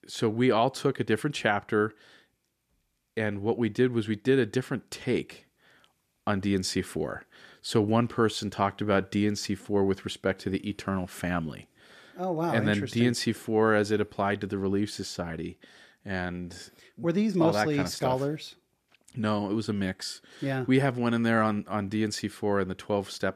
so we all took a different chapter and what we did was we did a different take on DNC4 so one person talked about DNC4 with respect to the eternal family oh wow and then interesting. DNC4 as it applied to the relief society and were these all mostly that kind of scholars stuff. no it was a mix yeah we have one in there on on DNC4 and the 12